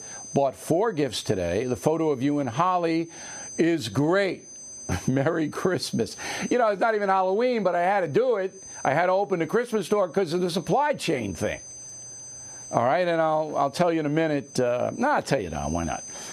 bought four gifts today the photo of you and holly is great merry christmas you know it's not even halloween but i had to do it i had to open the christmas store because of the supply chain thing all right and i'll i'll tell you in a minute uh, no i'll tell you now why not